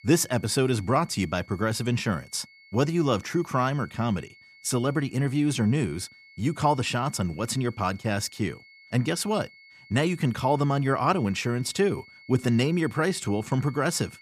This episode is brought to you by Progressive Insurance. Whether you love true crime or comedy, celebrity interviews or news, you call the shots on What's in Your Podcast queue. And guess what? Now you can call them on your auto insurance too with the Name Your Price tool from Progressive.